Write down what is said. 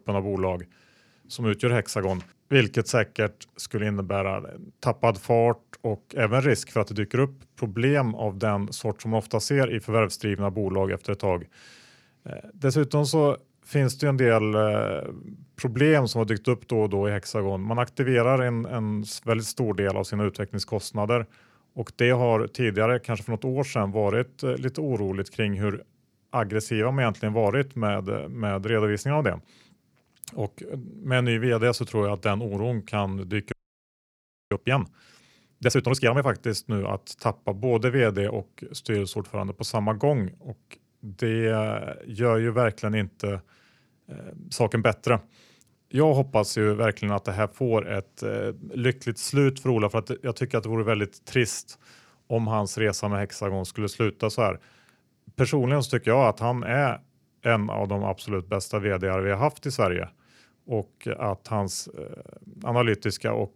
av bolag som utgör hexagon, vilket säkert skulle innebära tappad fart och även risk för att det dyker upp problem av den sort som man ofta ser i förvärvsdrivna bolag efter ett tag. Dessutom så finns det ju en del problem som har dykt upp då och då i hexagon. Man aktiverar en, en väldigt stor del av sina utvecklingskostnader och det har tidigare, kanske för något år sedan varit lite oroligt kring hur aggressiva man egentligen varit med med redovisning av det. Och med en ny vd så tror jag att den oron kan dyka upp igen. Dessutom riskerar man ju faktiskt nu att tappa både vd och styrelseordförande på samma gång och det gör ju verkligen inte eh, saken bättre. Jag hoppas ju verkligen att det här får ett eh, lyckligt slut för Ola, för att jag tycker att det vore väldigt trist om hans resa med Hexagon skulle sluta så här. Personligen så tycker jag att han är en av de absolut bästa vd vi har haft i Sverige och att hans eh, analytiska